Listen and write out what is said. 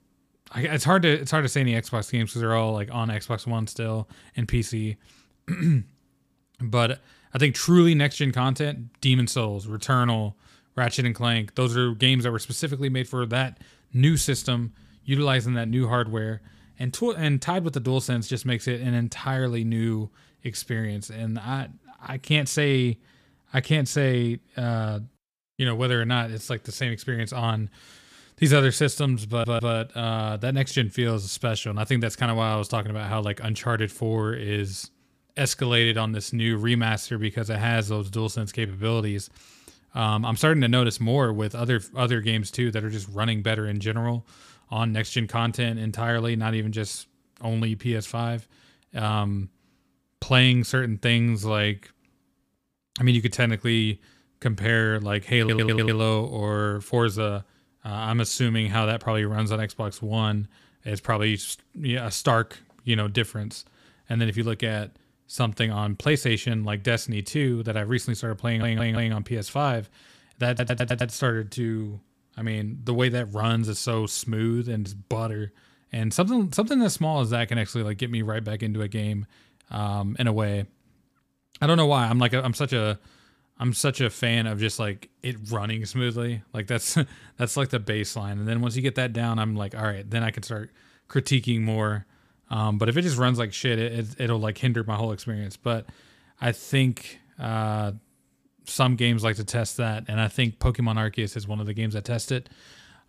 I, it's hard to it's hard to say any Xbox games because they're all like on Xbox One still and PC. but I think truly next gen content: Demon Souls, Returnal, Ratchet and Clank. Those are games that were specifically made for that new system, utilizing that new hardware. And, to- and tied with the dual sense just makes it an entirely new experience and i I can't say I can't say uh, you know whether or not it's like the same experience on these other systems, but uh, that next gen feels special and I think that's kind of why I was talking about how like Uncharted 4 is escalated on this new remaster because it has those dual sense capabilities. Um, I'm starting to notice more with other other games too that are just running better in general. On next gen content entirely, not even just only PS Five, um, playing certain things like, I mean, you could technically compare like Halo or Forza. Uh, I'm assuming how that probably runs on Xbox One is probably yeah, a stark, you know, difference. And then if you look at something on PlayStation like Destiny Two that I recently started playing on PS Five, that started to, I mean, the way that runs is so smooth and just butter. And something something as small as that can actually like get me right back into a game, um, in a way. I don't know why I'm like a, I'm such a I'm such a fan of just like it running smoothly like that's that's like the baseline. And then once you get that down, I'm like, all right, then I can start critiquing more. Um, but if it just runs like shit, it it'll like hinder my whole experience. But I think uh, some games like to test that, and I think Pokemon Arceus is one of the games that test it.